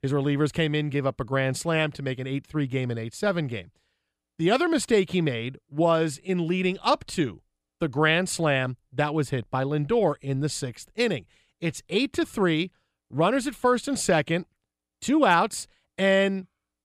His relievers came in, gave up a grand slam to make an eight-three game and eight-seven game. The other mistake he made was in leading up to. The grand slam that was hit by Lindor in the sixth inning. It's eight to three, runners at first and second, two outs, and